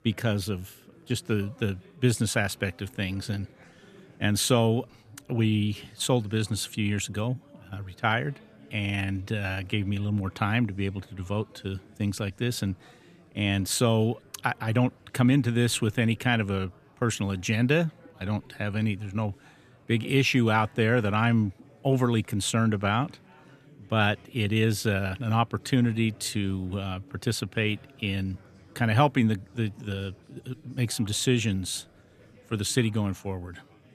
because of just the, the business aspect of things. and And so, we sold the business a few years ago, uh, retired, and uh, gave me a little more time to be able to devote to things like this. and And so, I, I don't come into this with any kind of a personal agenda I don't have any there's no big issue out there that I'm overly concerned about but it is uh, an opportunity to uh, participate in kind of helping the, the the make some decisions for the city going forward